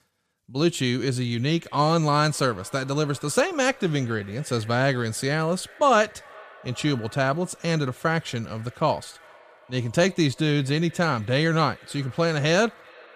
Blue Chew is a unique online service that delivers the same active ingredients as Viagra and Cialis, but in chewable tablets and at a fraction of the cost now you can take these dudes anytime day or night so you can plan ahead